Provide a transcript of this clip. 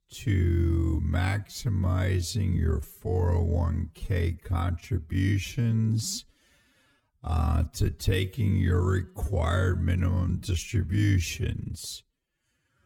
to maximizing your 401k contributions uh, to taking your required minimum distributions.